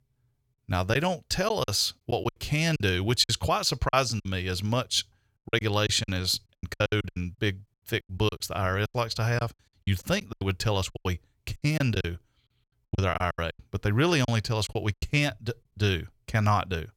Now they don't tell us what we can do, which is quite surprising to me. As much regulation as and code and big thick books the IRS likes to have, you'd think they would tell us what we can do with our IRA, but they really only tell us what we can't do, cannot do.